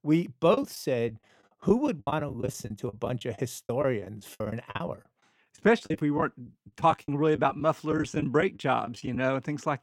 we both said, Who would want to listen to a bunch of historians for an hour? Especially if we weren't talking really about mufflers and brake jobs, you know, things